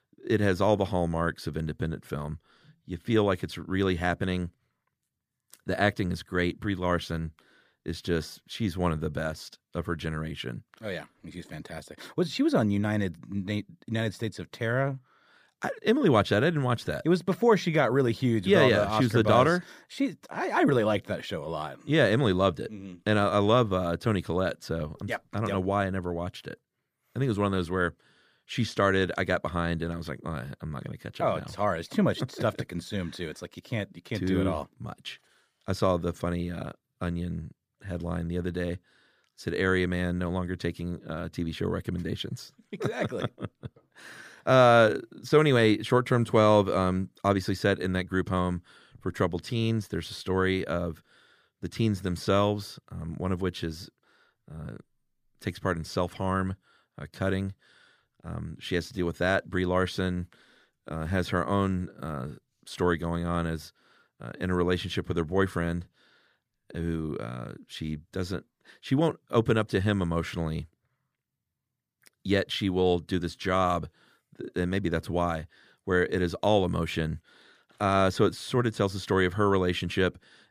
it has all the hallmarks of independent film. You feel like it's really happening. The acting is great. Brie Larson is just she's one of the best of her generation. Oh yeah, she's fantastic. Was she was on United United States of Terror. Emily watched that. I didn't watch that. It was before she got really huge. With yeah, all the yeah. She Oscar was the buzz. daughter. She. I, I really liked that show a lot. Yeah, Emily loved it, mm-hmm. and I, I love uh, Tony Collette. So yep. I don't yep. know why I never watched it. I think it was one of those where she started i got behind and i was like oh, i'm not going to catch up oh now. it's hard it's too much stuff to consume too it's like you can't you can't too do it all much i saw the funny uh, onion headline the other day it said area man no longer taking uh, tv show recommendations exactly uh, so anyway short term 12 um, obviously set in that group home for troubled teens there's a story of the teens themselves um, one of which is uh, takes part in self-harm uh, cutting um, she has to deal with that. Bree Larson uh, has her own uh, story going on, as uh, in a relationship with her boyfriend, who uh, she doesn't, she won't open up to him emotionally. Yet she will do this job, and maybe that's why. Where it is all emotion, uh, so it sort of tells the story of her relationship